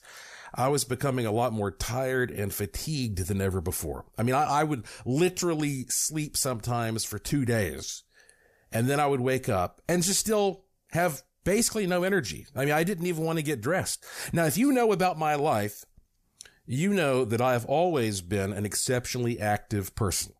I was becoming a lot more tired and fatigued than ever before. I mean, I, I would literally sleep sometimes for two days and then I would wake up and just still have basically no energy. I mean, I didn't even want to get dressed. Now, if you know about my life, you know that I have always been an exceptionally active person.